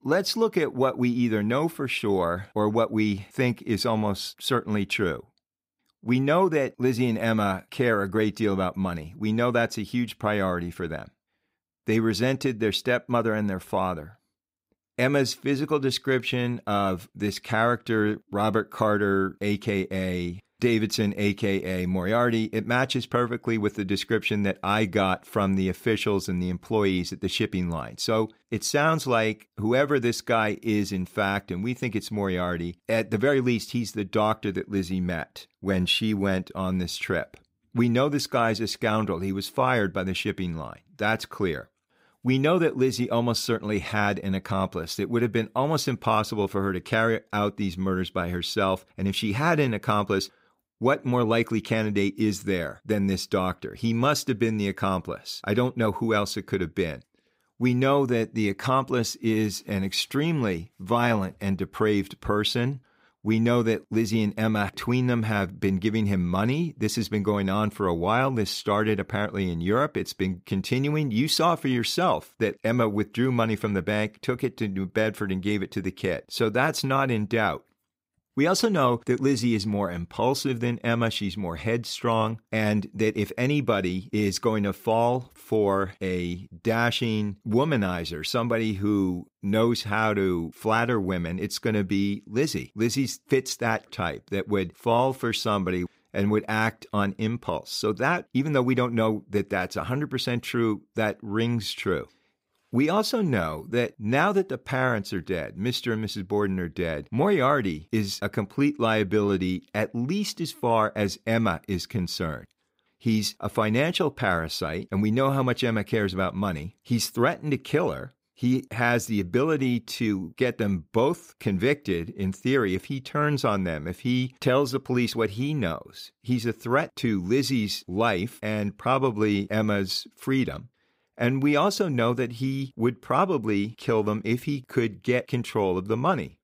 Let's look at what we either know for sure or what we think is almost certainly true. We know that Lizzie and Emma care a great deal about money. We know that's a huge priority for them. They resented their stepmother and their father. Emma's physical description of this character, Robert Carter, aka. Davidson, aka Moriarty. It matches perfectly with the description that I got from the officials and the employees at the shipping line. So it sounds like whoever this guy is, in fact, and we think it's Moriarty, at the very least, he's the doctor that Lizzie met when she went on this trip. We know this guy's a scoundrel. He was fired by the shipping line. That's clear. We know that Lizzie almost certainly had an accomplice. It would have been almost impossible for her to carry out these murders by herself. And if she had an accomplice, what more likely candidate is there than this doctor he must have been the accomplice i don't know who else it could have been we know that the accomplice is an extremely violent and depraved person we know that lizzie and emma between them have been giving him money this has been going on for a while this started apparently in europe it's been continuing you saw for yourself that emma withdrew money from the bank took it to new bedford and gave it to the kid so that's not in doubt we also know that lizzie is more impulsive than emma she's more headstrong and that if anybody is going to fall for a dashing womanizer somebody who knows how to flatter women it's going to be lizzie lizzie fits that type that would fall for somebody and would act on impulse so that even though we don't know that that's 100% true that rings true we also know that now that the parents are dead, Mr. and Mrs. Borden are dead, Moriarty is a complete liability, at least as far as Emma is concerned. He's a financial parasite, and we know how much Emma cares about money. He's threatened to kill her. He has the ability to get them both convicted, in theory, if he turns on them, if he tells the police what he knows. He's a threat to Lizzie's life and probably Emma's freedom. And we also know that he would probably kill them if he could get control of the money.